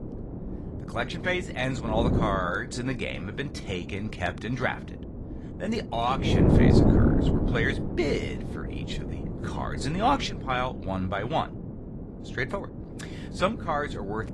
The collection phase ends when all the cards in the game have been taken, kept, and drafted. Then the auction phase occurs, where players bid for each of the cards in the auction pile one by one. Straightforward. Some cards are worth